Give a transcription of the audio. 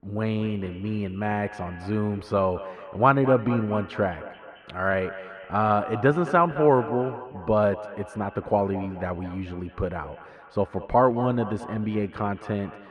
Wayne and me and Max on Zoom, so it ended up being one track. All right. Uh, it doesn't sound horrible, but it's not the quality that we usually put out. So, for part one of this NBA content,